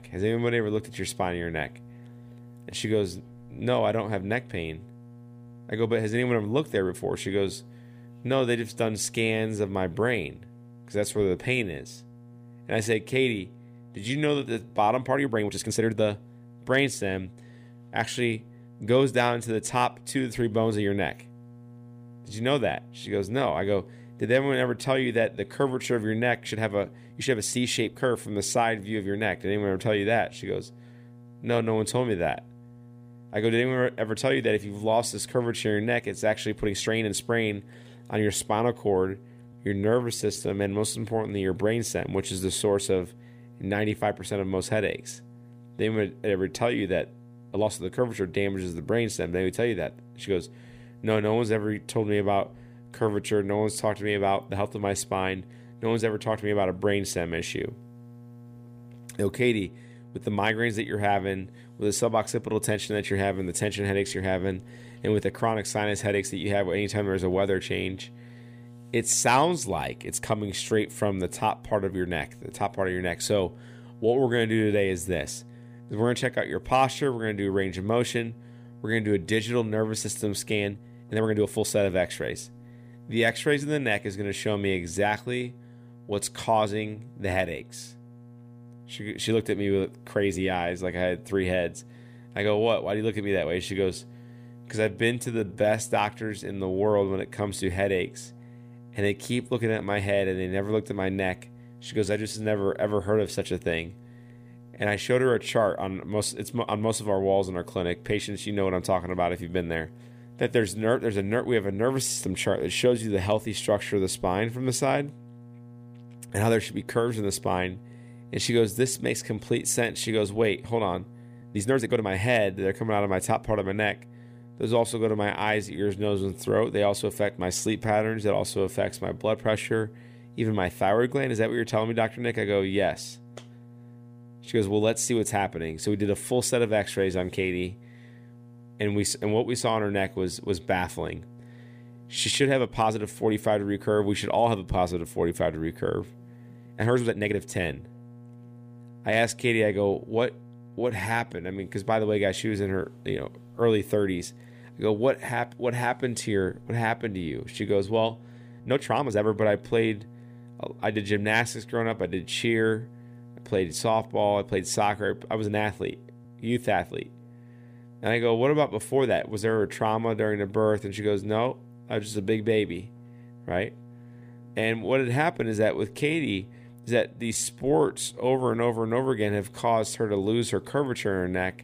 has anybody ever looked at your spine and your neck and she goes no i don't have neck pain i go but has anyone ever looked there before she goes no they've just done scans of my brain because that's where the pain is and i said katie did you know that the bottom part of your brain which is considered the brain stem actually goes down to the top two to three bones of your neck did you know that she goes no i go did anyone ever tell you that the curvature of your neck should have a you should have a c-shaped curve from the side view of your neck did anyone ever tell you that she goes no no one told me that i go did anyone ever tell you that if you've lost this curvature in your neck it's actually putting strain and sprain on your spinal cord your nervous system and most importantly your brain stem which is the source of 95% of most headaches they would ever tell you that a loss of the curvature damages the brainstem. They would tell you that. She goes, "No, no one's ever told me about curvature. No one's talked to me about the health of my spine. No one's ever talked to me about a brainstem issue." Now, Katie, with the migraines that you're having, with the suboccipital tension that you're having, the tension headaches you're having, and with the chronic sinus headaches that you have anytime there's a weather change, it sounds like it's coming straight from the top part of your neck, the top part of your neck. So, what we're going to do today is this. We're going to check out your posture. We're going to do a range of motion. We're going to do a digital nervous system scan. And then we're going to do a full set of x rays. The x rays in the neck is going to show me exactly what's causing the headaches. She, she looked at me with crazy eyes, like I had three heads. I go, What? Why do you look at me that way? She goes, Because I've been to the best doctors in the world when it comes to headaches. And they keep looking at my head and they never looked at my neck. She goes, I just never, ever heard of such a thing and i showed her a chart on most it's on most of our walls in our clinic patients you know what i'm talking about if you've been there that there's ner- there's a nerve we have a nervous system chart that shows you the healthy structure of the spine from the side and how there should be curves in the spine and she goes this makes complete sense she goes wait hold on these nerves that go to my head they're coming out of my top part of my neck those also go to my eyes ears nose and throat they also affect my sleep patterns That also affects my blood pressure even my thyroid gland is that what you're telling me dr nick i go yes she goes, "Well, let's see what's happening. So we did a full set of x-rays on Katie and we and what we saw on her neck was was baffling. She should have a positive 45 degree curve. We should all have a positive 45 degree curve. And hers was at negative 10. I asked Katie, I go, "What what happened?" I mean, cuz by the way, guys, she was in her, you know, early 30s. I go, "What hap- what happened here? What happened to you?" She goes, "Well, no trauma's ever, but I played I did gymnastics growing up. I did cheer." I played softball, I played soccer, I was an athlete, youth athlete. And I go, What about before that? Was there a trauma during the birth? And she goes, No, I was just a big baby, right? And what had happened is that with Katie is that these sports over and over and over again have caused her to lose her curvature in her neck